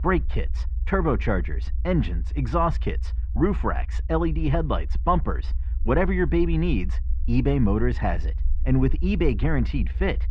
Brake kits, turbochargers, engines, exhaust kits, roof racks, LED headlights, bumpers, whatever your baby needs, eBay Motors has it. And with eBay Guaranteed Fit,